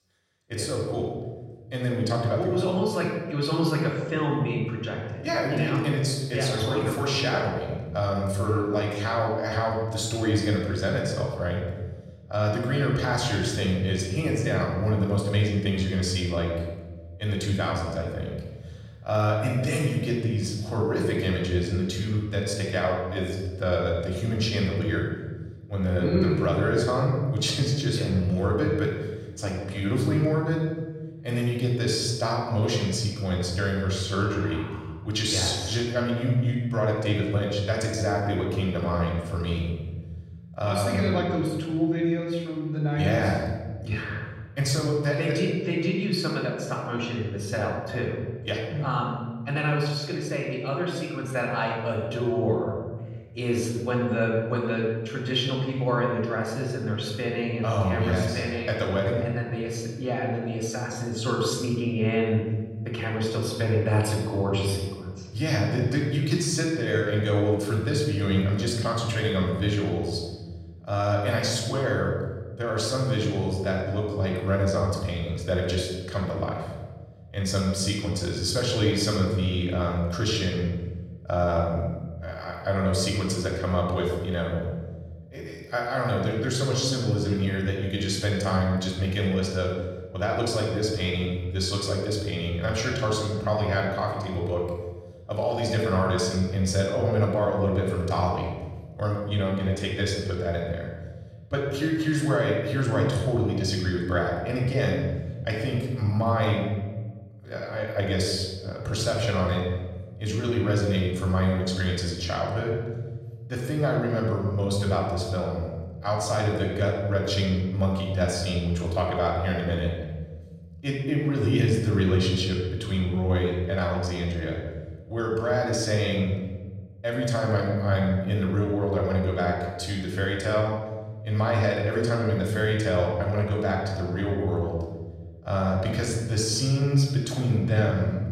it's yeah. so cool and then we talked about well, the- it was almost like it was almost like a film being projected yeah you it, know? and it's, it's yeah, it was great wonderful. foreshadowing um, for yeah. like how how the story is going to present itself right uh, the greener pastures thing is hands down one of the most amazing things you're going to see like in the 2000s i think uh, and then you get these horrific images and the two that stick out is the the human chandelier when the mm. the brother is hung which is just yeah. morbid but it's like beautifully morbid and then you get this stop motion sequence during her surgery which is yes. just i mean you you brought up david lynch that's exactly what came to mind for me I was thinking um, of like those tool videos from the 90s. Yeah. yeah. And so that they that, did they did use some of that stop motion in the cell too. Yeah. Mm-hmm. Um and then I was just going to say the other sequence that I adore is when the when the traditional people are in the dresses and they're spinning and the oh, camera's yes. spinning at the wedding. And then the yeah, and then the assassin is sort of sneaking in and the camera's still spinning. That's a gorgeous sequence. Yeah, the, the, you could sit there and go, well for this viewing, I'm just concentrating on the visuals. Uh, and I swear there are some visuals that look like Renaissance paintings that have just come to life in some sequences, especially some of the um, Christian, um, I, I don't know, sequences that come up with, you know, it, it, I, I don't know. There, there's so much symbolism in here that you could just spend time just making a list of, well, that looks like this painting. This looks like this painting. And I'm sure Tarson probably had a coffee table book of all these different artists and, and said, oh, I'm going to borrow a little bit from Dolly. Or I'm, you know, I'm going to take this and put that in there, but here, here's where I, here's where I totally disagree with Brad. And again, I think my, I, I guess, uh, perception on it is really resonating from my own experience as a childhood. The thing I remember most about this film, outside of the gut wrenching monkey death scene, which we'll talk about here in a minute, it, it really is the relationship between Roy and Alexandria, where Brad is saying. Every time I'm, I'm in the real world, I want to go back to the fairy tale in my head. Every time I'm in the fairy tale, I want to go back to the real world uh, because the scenes between them